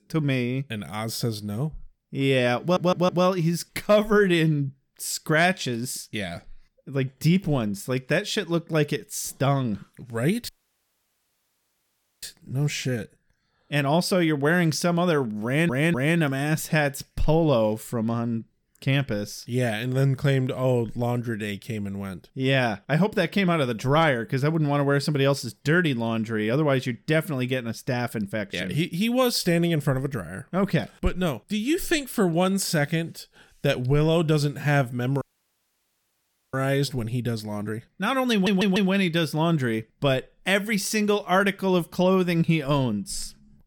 to me? And Oz says no. Yeah, well, he's covered in scratches. Yeah like deep ones like that shit looked like it stung right no shit and also you're wearing some other random ass hats polo from on campus yeah and then claimed oh laundry day came and went yeah i hope that came out of the dryer cuz i wouldn't want to wear somebody else's dirty laundry otherwise you're definitely getting a staph infection yeah, he he was standing in front of a dryer okay but no do you think for one second that Willow doesn't have memorized when he does laundry. Not only when he does laundry, but every single article of clothing he owns.